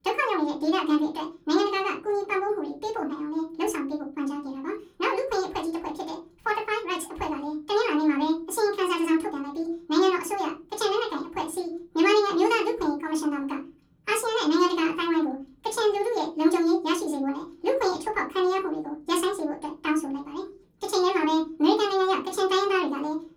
ဒုက္ခရောက်နေတဲ့ဒေသကန်တွေအတွက်နိုင်ငံတကာကကုလညီပံပိုးမှုတွေပေးဖို့နှံ့အောင်လဲလှုံ့ဆောင်ပေးဖို့မှာကြားခဲ့တာပါ။နောက်လူခွင့်ရေးအဖွဲ့ကြီးတစ်ဖွဲ့ဖြစ်တဲ့ Fortify Rights အဖွဲ့ကလည်းတင်းင်လာနေမှာပဲအစီရင်ခံစာတစ်စောင်ထုတ်ပြန်လိုက်ပြီးနိုင်ငံတော်အစိုးရကချင်လက်နက်ကိုင်အဖွဲ့အစည်းမြန်မာနိုင်ငံအမျိုးသားလူခွင့်ကော်မရှင်ဒါမကအာရှန်ရဲ့နိုင်ငံတကာအတိုင်းဝိုင်းကိုကချင်လူတို့ရဲ့လုံခြုံရေးရရှိစေဖို့နဲ့လူခွင့်အချုပ်ဖောက်ခံရရမှုတွေကိုရပ်ဆိုင်စေဖို့အတွက်တောင်းဆိုလိုက်ပါတယ်။တစ်ချိန်တည်းမှာပဲအမေရိကန်နိုင်ငံရောက်ကချင်တိုင်းရင်းသားတွေကလည်